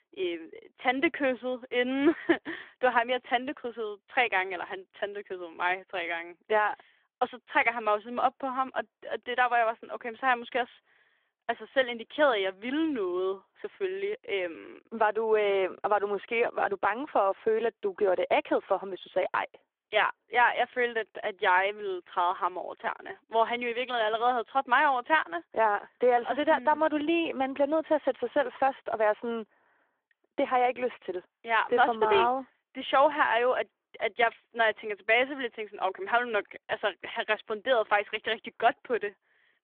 øh, tandekysset inden. du har ham, jeg tandekysset tre gange, eller han tandekysset mig tre gange. Ja. Og så trækker han mig også op på ham, og det, er der, hvor jeg var sådan, okay, men så har jeg måske også altså selv indikeret, at jeg ville noget, selvfølgelig. Øhm, var, du, øh, var du måske var du bange for at føle, at du gjorde det akad for ham, hvis du sagde ej? Ja, jeg, jeg følte, at, at, jeg ville træde ham over tærne. Hvor han jo i virkeligheden allerede havde trådt mig over tærne. Ja, det er altså og det sådan, der, der må du lige... Man bliver nødt til at sætte sig selv først og være sådan det har jeg ikke lyst til. Ja, det er også for fordi meget... det sjove her er jo, at, at jeg, når jeg tænker tilbage, så vil jeg tænke sådan, okay, men har du nok altså, have responderet faktisk rigtig, rigtig godt på det?